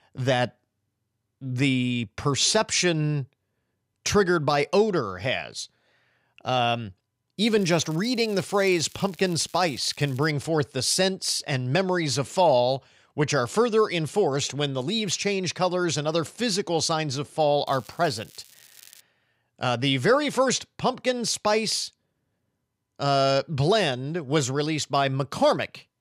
that the perception triggered by odor has. Um, even just reading the phrase pumpkin spice can bring forth the scents and memories of fall, which are further enforced when the leaves change colors and other physical signs of fall are present. Uh, the very first pumpkin spice. Uh, Blend was released by McCormick